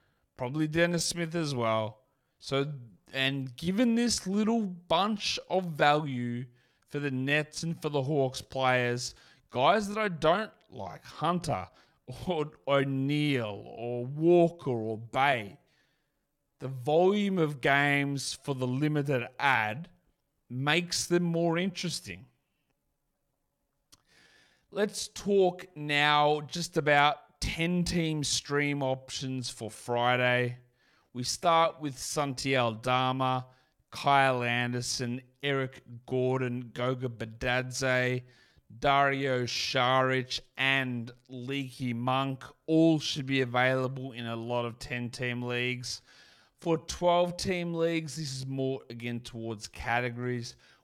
probably Dennis Smith as well. So, and given this little bunch of value for the Nets and for the Hawks players, guys that I don't like, Hunter or O'Neal or Walker or Bay, the volume of games for the limited ad makes them more interesting. Let's talk now just about 10-team stream options for Friday. We start with Santi Aldama, Kyle Anderson, Eric Gordon, Goga Badadze, Dario Saric, and Leaky Monk. All should be available in a lot of 10-team leagues. For 12 team leagues, this is more again towards categories.